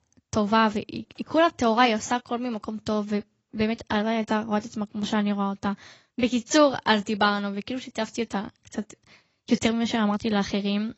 טובה, והיא כולה טהורה, היא עושה הכל ממקום טוב, ובאמת, הלוואי הייתה רואה את עצמה כמו שאני רואה אותה. בקיצור, אז דיברנו, וכאילו שיתפתי אותה קצת יותר ממה שאמרתי לאחרים,